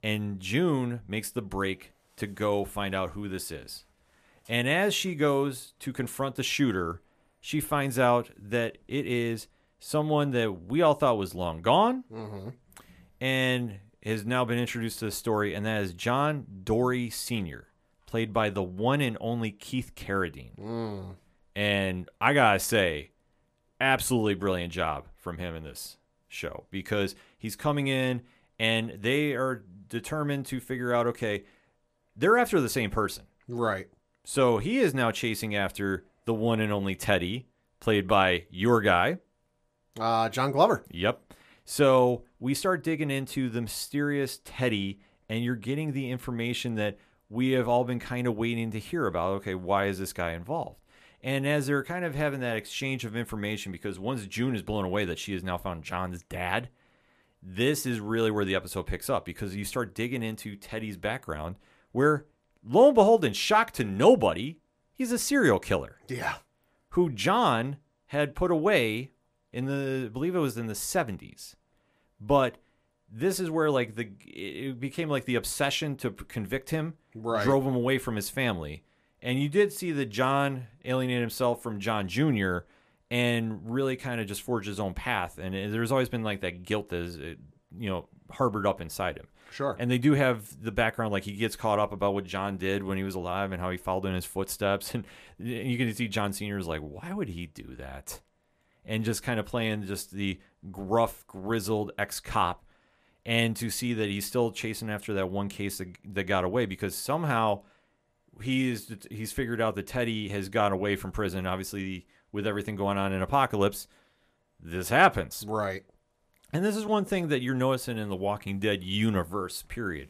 and june makes the break to go find out who this is and as she goes to confront the shooter she finds out that it is someone that we all thought was long gone mm-hmm. and has now been introduced to the story and that is john dory senior Played by the one and only Keith Carradine. Mm. And I gotta say, absolutely brilliant job from him in this show because he's coming in and they are determined to figure out okay, they're after the same person. Right. So he is now chasing after the one and only Teddy, played by your guy, uh, John Glover. Yep. So we start digging into the mysterious Teddy and you're getting the information that. We have all been kind of waiting to hear about, okay, why is this guy involved? And as they're kind of having that exchange of information, because once June is blown away that she has now found John's dad, this is really where the episode picks up because you start digging into Teddy's background, where lo and behold, in shock to nobody, he's a serial killer. Yeah. Who John had put away in the, I believe it was in the 70s. But. This is where like the it became like the obsession to convict him right. drove him away from his family. And you did see that John alienate himself from John Jr. and really kind of just forged his own path. And it, there's always been like that guilt that is, you know, harbored up inside him. Sure. And they do have the background like he gets caught up about what John did when he was alive and how he followed in his footsteps. And you can see John Sr. is like, why would he do that? And just kind of playing just the gruff, grizzled ex-cop and to see that he's still chasing after that one case that, that got away because somehow he's he's figured out that Teddy has got away from prison obviously with everything going on in apocalypse this happens right and this is one thing that you're noticing in the walking dead universe period